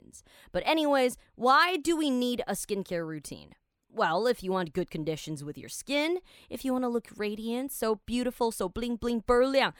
But anyways, why do we need a skincare routine? Well, if you want good conditions with your skin, if you want to look radiant, so beautiful, so bling bling burliang